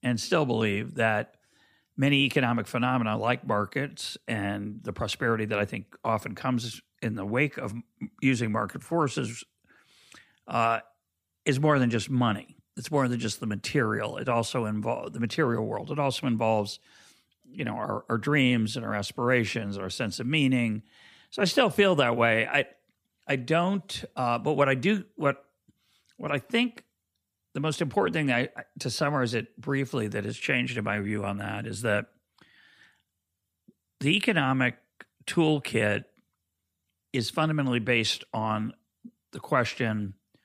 and still believe that many economic phenomena like markets and the prosperity that i think often comes in the wake of using market forces uh is more than just money. It's more than just the material. It also involves the material world. It also involves, you know, our, our dreams and our aspirations, our sense of meaning. So I still feel that way. I, I don't. uh But what I do, what, what I think, the most important thing I to summarize it briefly that has changed in my view on that is that the economic toolkit is fundamentally based on the question.